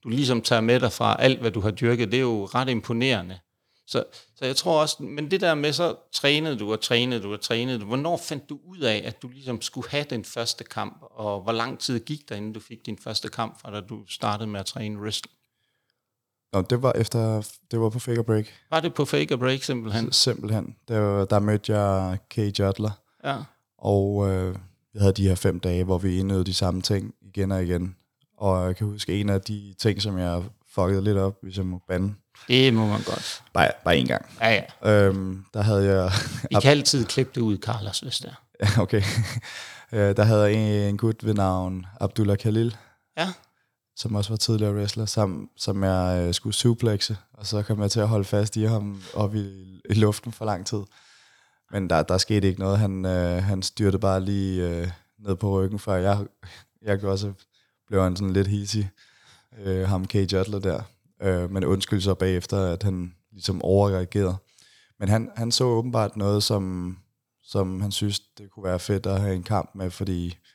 du ligesom tager med dig fra alt, hvad du har dyrket, det er jo ret imponerende. Så, så, jeg tror også, men det der med, så trænede du og trænede du og trænede du, hvornår fandt du ud af, at du ligesom skulle have den første kamp, og hvor lang tid gik der, inden du fik din første kamp, og da du startede med at træne wrestling? Nå, det var efter, det var på fake break. Var det på fake break simpelthen? simpelthen. Det var, der mødte jeg K. Ja. Og vi øh, havde de her fem dage, hvor vi indød de samme ting igen og igen. Og jeg kan huske en af de ting, som jeg fuckede lidt op, hvis jeg må banne. Det må man godt. Bare en bare gang. Ja, ja. Øhm, der havde jeg... Vi Ab- kan altid klippe ud, Carlos, hvis det Ja, okay. Der havde en, en gut ved navn Abdullah Khalil. Ja. Som også var tidligere wrestler, som, som jeg uh, skulle suplexe Og så kom jeg til at holde fast i ham oppe i, i luften for lang tid. Men der, der skete ikke noget. Han, uh, han styrte bare lige uh, ned på ryggen, for jeg gjorde jeg også blev han sådan lidt heezy, øh, ham K. Jutler der. Øh, men undskyld så bagefter, at han ligesom overreagerede. Men han, han så åbenbart noget, som, som han synes, det kunne være fedt at have en kamp med, fordi